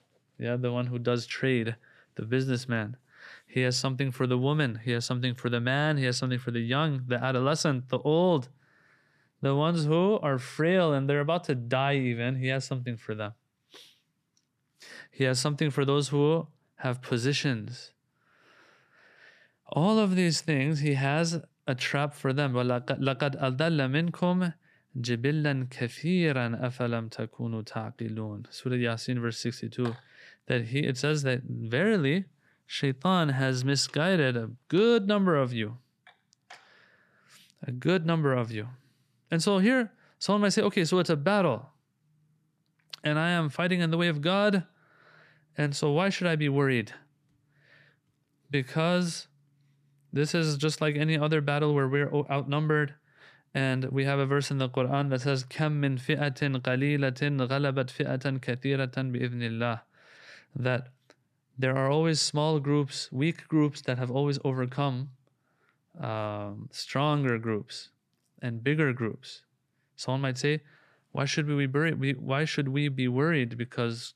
Yeah, the one who does trade, the businessman. He has something for the woman, he has something for the man, he has something for the young, the adolescent, the old, the ones who are frail and they're about to die even, he has something for them. He has something for those who have positions. All of these things he has a trap for them. kum afalam Surah Yasin verse 62 that he it says that verily Shaitan has misguided a good number of you. A good number of you. And so here, someone might say, okay, so it's a battle. And I am fighting in the way of God. And so why should I be worried? Because this is just like any other battle where we're outnumbered. And we have a verse in the Quran that says, That there are always small groups, weak groups that have always overcome um, stronger groups and bigger groups. Someone might say, Why should we be worried? Why should we be worried? Because